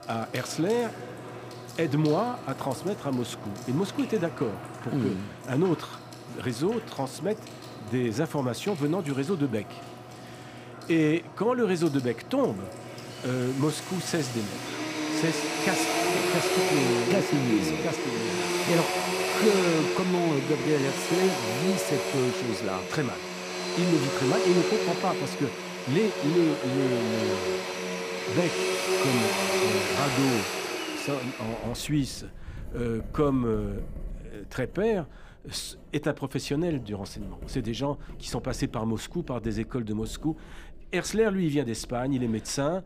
à Hersler. Aide-moi à transmettre à Moscou et Moscou était d'accord pour que mmh. un autre réseau transmette des informations venant du réseau de Beck. Et quand le réseau de Beck tombe, euh, Moscou cesse d'émettre, cesse, casse, casse, casse toutes les... Casse les liaisons. Casse les liaisons. Et alors que, comment Gabriel ersler vit cette chose-là Très mal. Il le vit très mal et il ne comprend pas parce que les, les, les, les Beck comme euh, Rado en, en Suisse euh, comme euh, trépère, est un professionnel du renseignement. C'est des gens qui sont passés par Moscou, par des écoles de Moscou. Hersler, lui, il vient d'Espagne, il est médecin.